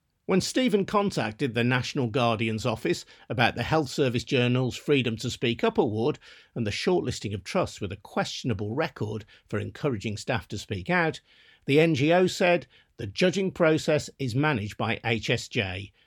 When Stephen contacted the National Guardian's Office about the Health Service Journal's Freedom to Speak Up Award and the shortlisting of trusts with a questionable record for encouraging staff to speak out, the NGO said the judging process is managed by HSJ.